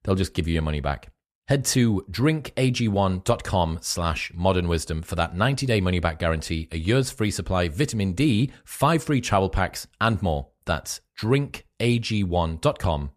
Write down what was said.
they'll just give you your money back head to drinkag1.com slash modern wisdom for that 90-day money-back guarantee a years-free supply vitamin d 5-free travel packs and more that's drinkag1.com